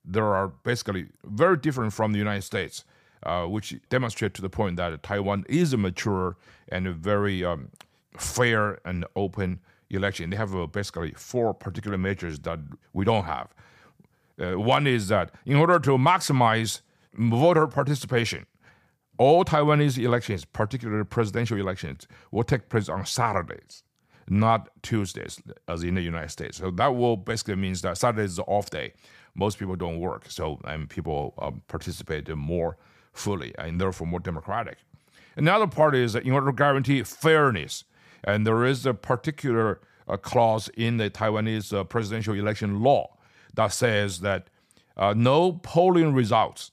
there are basically very different from the United States, uh, which demonstrate to the point that Taiwan is a mature and a very um, fair and open election. They have uh, basically four particular measures that we don 't have. Uh, one is that in order to maximize voter participation, all Taiwanese elections, particularly presidential elections, will take place on Saturdays not Tuesdays as in the United States. So that will basically means that Saturday is the off day. Most people don't work. So and people uh, participate more fully and therefore more democratic. Another part is that in order to guarantee fairness and there is a particular uh, clause in the Taiwanese uh, presidential election law that says that uh, no polling results